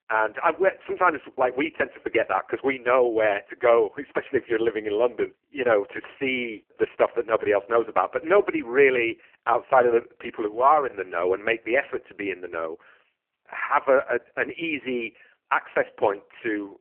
and I, sometimes like we tend to forget that because we know where to go, especially if you're living in London, you know, to see the stuff that nobody else knows about. But nobody really outside of the people who are in the know and make the effort to be in the know have a, a, an easy access point to